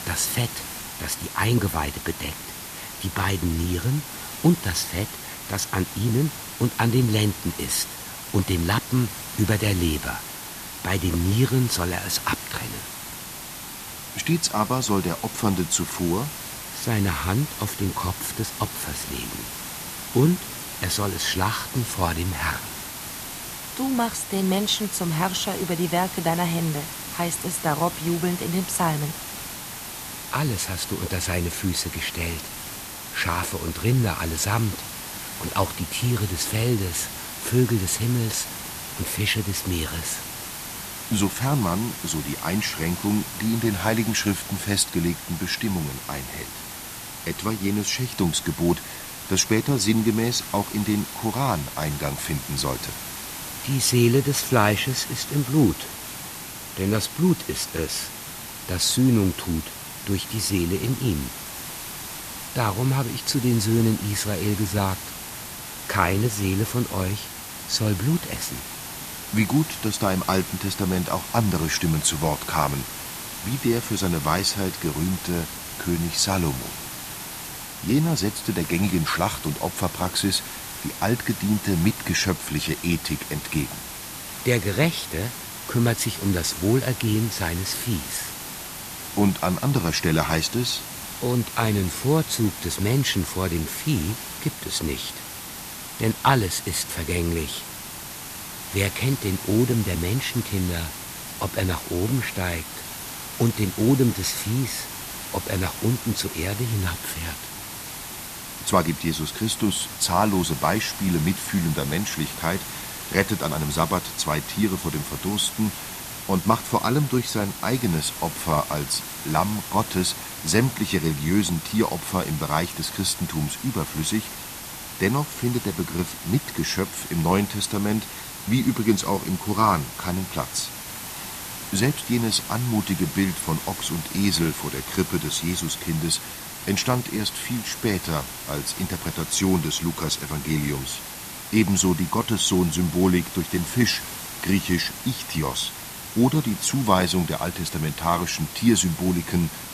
das Fett, das die Eingeweide bedeckt. Die beiden Nieren und das Fett, das an ihnen und an den Lenden ist, und den Lappen über der Leber. Bei den Nieren soll er es abtrennen. Stets aber soll der Opfernde zuvor seine Hand auf den Kopf des Opfers legen, und er soll es schlachten vor dem Herrn. Du machst den Menschen zum Herrscher über die Werke deiner Hände, heißt es darob jubelnd in den Psalmen. Alles hast du unter seine Füße gestellt. Schafe und Rinder allesamt und auch die Tiere des Feldes, Vögel des Himmels und Fische des Meeres. Sofern man, so die Einschränkung, die in den Heiligen Schriften festgelegten Bestimmungen einhält, etwa jenes Schächtungsgebot, das später sinngemäß auch in den Koran Eingang finden sollte. Die Seele des Fleisches ist im Blut, denn das Blut ist es, das Sühnung tut durch die Seele in ihm. Darum habe ich zu den Söhnen Israel gesagt Keine Seele von euch soll Blut essen. Wie gut, dass da im Alten Testament auch andere Stimmen zu Wort kamen, wie der für seine Weisheit gerühmte König Salomon. Jener setzte der gängigen Schlacht und Opferpraxis die altgediente mitgeschöpfliche Ethik entgegen. Der Gerechte kümmert sich um das Wohlergehen seines Viehs. Und an anderer Stelle heißt es, und einen Vorzug des Menschen vor dem Vieh gibt es nicht, denn alles ist vergänglich. Wer kennt den Odem der Menschenkinder, ob er nach oben steigt, und den Odem des Viehs, ob er nach unten zur Erde hinabfährt? Zwar gibt Jesus Christus zahllose Beispiele mitfühlender Menschlichkeit, rettet an einem Sabbat zwei Tiere vor dem Verdursten und macht vor allem durch sein eigenes Opfer als Lamm Gottes, sämtliche religiösen Tieropfer im Bereich des Christentums überflüssig, dennoch findet der Begriff Mitgeschöpf im Neuen Testament, wie übrigens auch im Koran, keinen Platz. Selbst jenes anmutige Bild von Ochs und Esel vor der Krippe des Jesuskindes entstand erst viel später als Interpretation des Lukas Evangeliums, ebenso die Gottessohn-Symbolik durch den Fisch, griechisch Ichthios. Oder die Zuweisung der alttestamentarischen Tiersymboliken